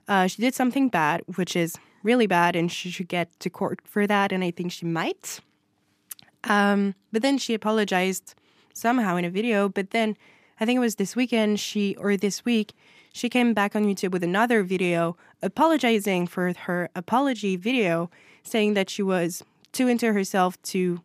uh, she did something bad which is really bad and she should get to court for that and i think she might um, but then she apologized somehow in a video but then i think it was this weekend she or this week she came back on YouTube with another video apologizing for her apology video saying that she was too into herself to